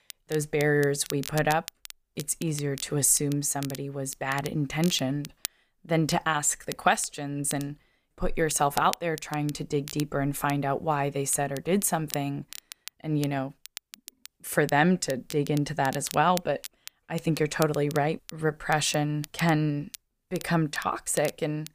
those barriers we put up, it's easier to assume somebody was bad intentioned than to ask the questions and put yourself out there trying to dig deeper and find out why they said or did something. And, you know, for them to dig into that as well. But I think you're totally right. Repression can. Become toxic, and